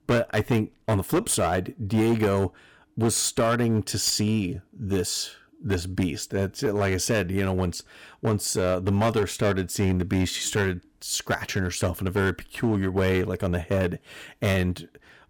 but i think on the flip side diego was starting to see this, this beast that's it. like i said you know once once uh, the mother started seeing the beast she started scratching herself in a very peculiar way like on the head and